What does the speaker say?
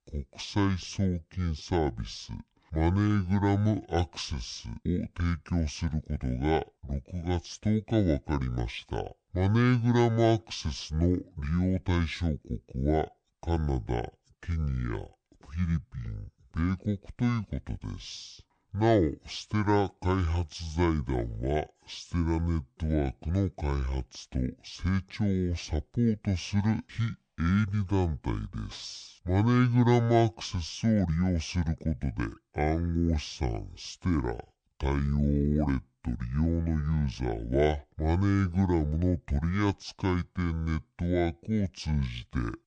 国際送金サービスマネーグラムアクセスを提供することが6月10日分かりました。マネーグラムアクセスの利用対象国はカナダ、ケニア、フィリピン、米国ということです。なお、ステラ開発財団はステラネットワークの開発と成長をサポートする非営利団体です。マネーグラムアクセスを利用することで暗号資産ステラ、対応ウォレット利用のユーザーはマネーグラムの取扱い店ネットワークを通じて